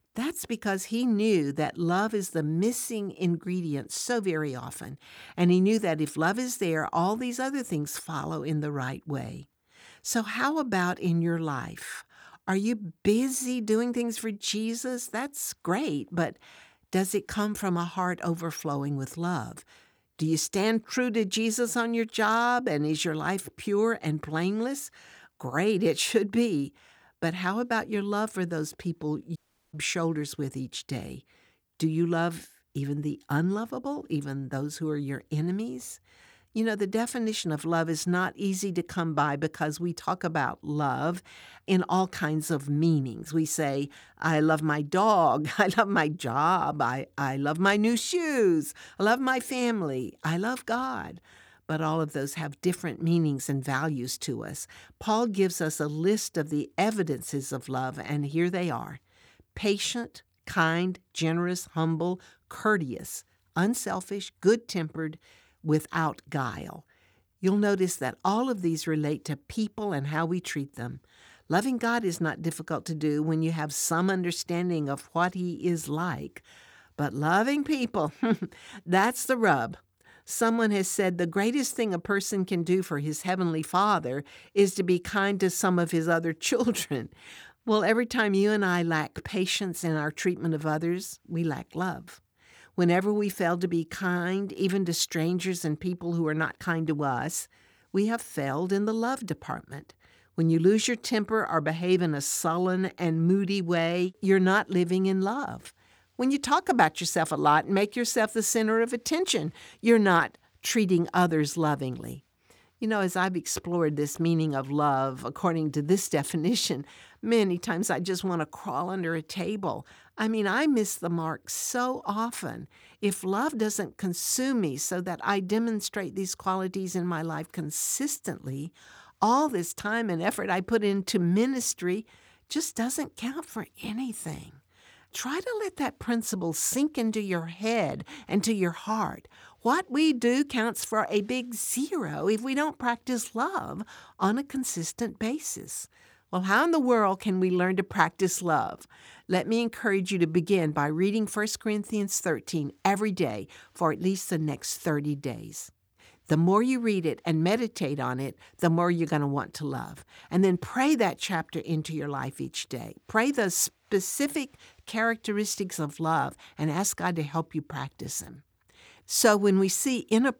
That's because he knew that love is the missing ingredient so very often. And he knew that if love is there, all these other things follow in the right way. So, how about in your life? Are you busy doing things for Jesus? That's great, but does it come from a heart overflowing with love? Do you stand true to Jesus on your job and is your life pure and blameless? Great, it should be. But how about your love for those people rub shoulders with each day? Do you love even the unlovable, even those who are your enemies? You know, the definition of love is not easy to come by because we talk about love in all kinds of meanings. We say, I love my dog. I love my job. I, I love my new shoes. I love my family. I love God. But all of those have different meanings and values to us. Paul gives us a list of the evidences of love, and here they are patient, kind, generous, humble, courteous, unselfish, good tempered. Without guile. You'll notice that all of these relate to people and how we treat them. Loving God is not difficult to do when you have some understanding of what He is like, but loving people, that's the rub. Someone has said the greatest thing a person can do for his Heavenly Father is to be kind to some of his other children. well, every time you and I lack patience in our treatment of others, we lack love. Whenever we fail to be kind, even to strangers and people who are not kind to us, we have failed in the love department. When you lose your temper or behave in a sullen and moody way, you're not living in love. When you talk about yourself a lot and make yourself the center of attention, you're not treating others lovingly. You know, as I've explored this meaning of love, according to this definition, many times I just want to crawl under a table. I mean, I miss the mark so often. If love doesn't consume me so that I demonstrate these qualities in my life consistently, all this time and effort I put into ministry just doesn't count for anything. Try to let that principle sink into your head and to your heart. What we do counts for a big zero if we don't practice love on a consistent basis. Well, how in the world can we learn to practice love? Let me encourage you to begin by reading 1 Corinthians 13 every day for at least the next 30 days. The more you read it and meditate on it, the more you're going to want to love. And then pray that chapter into your life each day. Pray the specific characteristics of love and ask God to help you practice them. So when we see